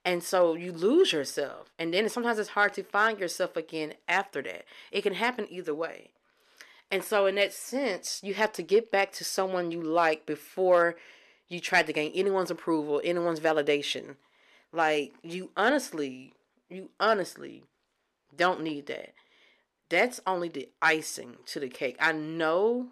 And so you lose yourself. And then sometimes it's hard to find yourself again after that. It can happen either way. And so, in that sense, you have to get back to someone you like before you try to gain anyone's approval, anyone's validation. Like, you honestly, you honestly don't need that. That's only the icing to the cake. I know